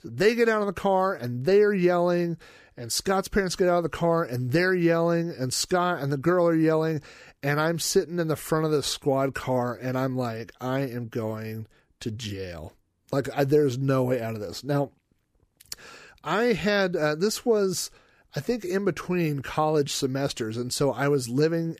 They get out of the car and they're yelling and Scott's parents get out of the car and they're yelling and Scott and the girl are yelling and I'm sitting in the front of the squad car and I'm like I am going to jail like I, there's no way out of this now I had uh, this was I think in between college semesters and so I was living